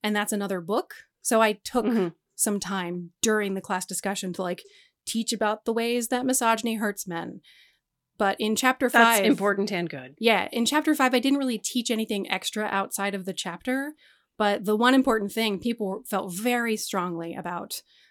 And that's another book. So I took mm-hmm. some time during the class discussion to like teach about the ways that misogyny hurts men. But in chapter five, that's important and good. Yeah, in chapter five, I didn't really teach anything extra outside of the chapter, but the one important thing people felt very strongly about